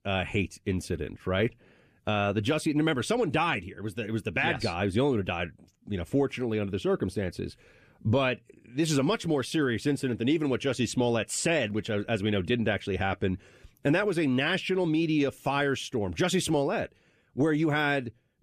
uh, hate incident right? Uh, the Jussie, and remember, someone died here. It was the, it was the bad yes. guy. He was the only one who died, you know, fortunately under the circumstances. But this is a much more serious incident than even what Jussie Smollett said, which as we know didn't actually happen. And that was a national media firestorm. Jussie Smollett, where you had